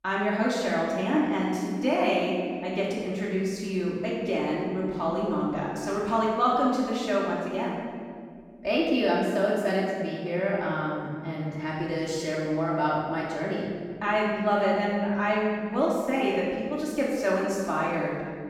i'm your host cheryl tan and today i get to introduce to you again rupali manga so rupali welcome to the show once again thank you i'm so excited to be here um, and happy to share more about my journey i love it and i will say that people just get so inspired